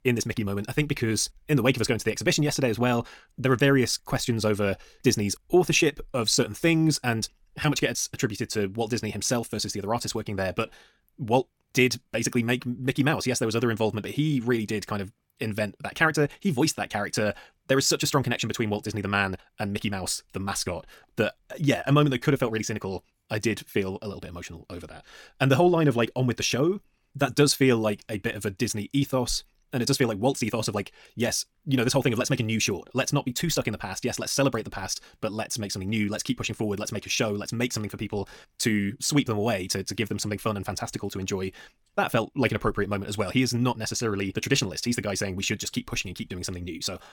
in this Mickey moment. I think because in the wake of us going to the exhibition yesterday as well, there are various questions over Disney's authorship of certain things and how much gets attributed to Walt Disney himself versus the other artists working there. But Walt did basically make Mickey Mouse. Yes, there was other involvement, but he really did kind of invent that character. He voiced that character. There is such a strong connection between Walt Disney, the man, and Mickey Mouse, the mascot, that. Yeah, a moment that could have felt really cynical. I did feel a little bit emotional over that. And the whole line of, like, on with the show, that does feel like a bit of a Disney ethos. And it does feel like Walt's ethos of, like, yes, you know, this whole thing of let's make a new short. Let's not be too stuck in the past. Yes, let's celebrate the past, but let's make something new. Let's keep pushing forward. Let's make a show. Let's make something for people. To sweep them away, to, to give them something fun and fantastical to enjoy, that felt like an appropriate moment as well. He is not necessarily the traditionalist, he's the guy saying we should just keep pushing and keep doing something new. So